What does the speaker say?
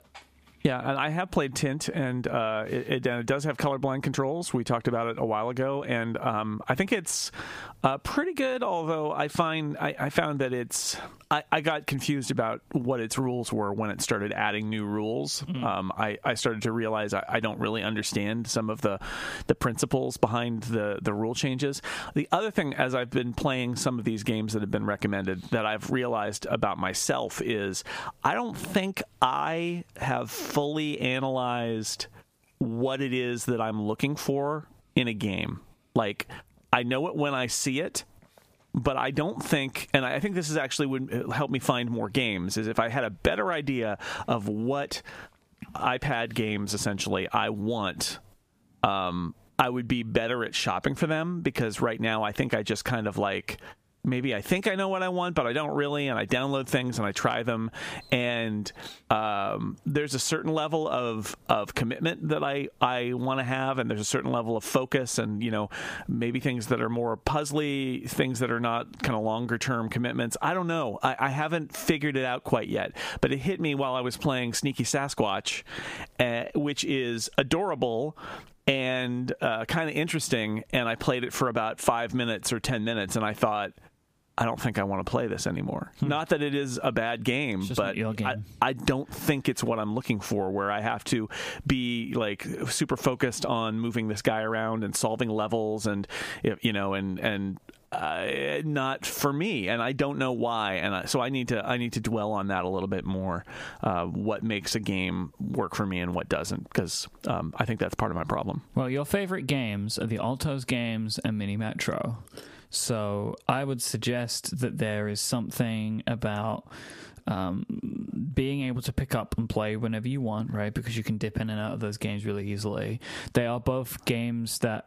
Yeah, and I have played Tint, and uh, it, it does have colorblind controls. We talked about it a while ago, and um, I think it's uh, pretty good. Although I find I, I found that it's I got confused about what its rules were when it started adding new rules. Mm-hmm. Um, I, I started to realize I don't really understand some of the the principles behind the the rule changes. The other thing as I've been playing some of these games that have been recommended, that I've realized about myself is I don't think I have fully analyzed what it is that I'm looking for in a game. Like I know it when I see it. But, I don't think, and I think this is actually would help me find more games is if I had a better idea of what iPad games essentially I want, um, I would be better at shopping for them because right now, I think I just kind of like maybe I think I know what I want, but I don't really, and I download things and I try them and um, there's a certain level of, of commitment that I I want to have, and there's a certain level of focus, and you know maybe things that are more puzzly, things that are not kind of longer term commitments. I don't know. I, I haven't figured it out quite yet, but it hit me while I was playing Sneaky Sasquatch, uh, which is adorable and uh, kind of interesting. And I played it for about five minutes or ten minutes, and I thought i don't think i want to play this anymore hmm. not that it is a bad game but game. I, I don't think it's what i'm looking for where i have to be like super focused on moving this guy around and solving levels and if, you know and and uh, not for me and i don't know why and I, so i need to i need to dwell on that a little bit more uh, what makes a game work for me and what doesn't because um, i think that's part of my problem well your favorite games are the altos games and mini metro so I would suggest that there is something about um, being able to pick up and play whenever you want, right? Because you can dip in and out of those games really easily. They are both games that